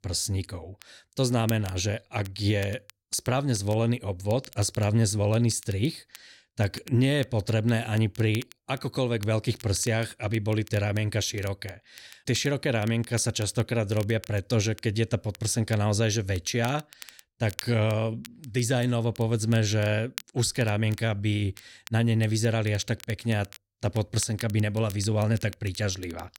prsníkov. To znamená, že ak je správne zvolený obvod a správne zvolený strich, tak nie je potrebné ani pri akokoľvek veľkých prsiach, aby boli tie rámienka široké. Tie široké rámienka sa častokrát robia preto, že keď je tá podprsenka naozaj že väčšia, tak dizajnovo povedzme, že úzke rámienka by na nej nevyzerali až tak pekne a tá podprsenka by nebola vizuálne tak príťažlivá.